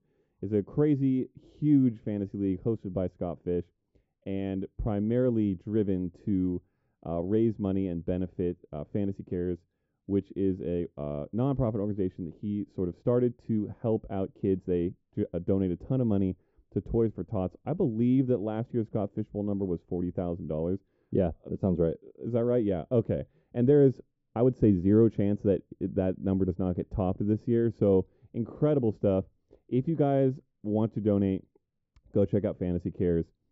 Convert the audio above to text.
It's a crazy, huge fantasy league hosted by Scott Fish and primarily driven to uh, raise money and benefit uh, fantasy cares. Which is a uh, nonprofit organization that he sort of started to help out kids. They to, uh, donate a ton of money to Toys for Tots. I believe that last year's Scott Fishbowl number was $40,000. Yeah, that sounds right. Is that right? Yeah. Okay. And there is, I would say, zero chance that that number does not get topped this year. So incredible stuff. If you guys want to donate, go check out Fantasy Cares